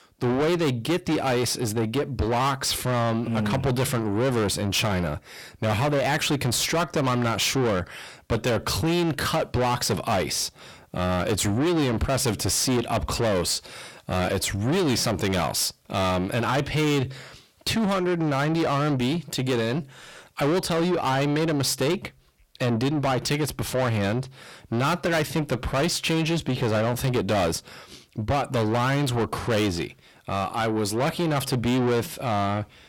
the way they get the ice is they get blocks from mm. a couple different rivers in China. Now, how they actually construct them, I'm not sure, but they're clean cut blocks of ice. Uh, it's really impressive to see it up close. Uh, it's really something else. Um, and I paid 290 RMB to get in. I will tell you, I made a mistake. And didn't buy tickets beforehand. Not that I think the price changes because I don't think it does, but the lines were crazy. Uh, I was lucky enough to be with uh, uh, a,